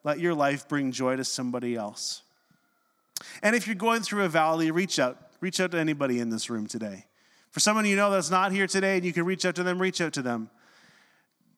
let your life bring joy to somebody else. And if you're going through a valley, reach out. Reach out to anybody in this room today. For someone you know that's not here today, and you can reach out to them, reach out to them.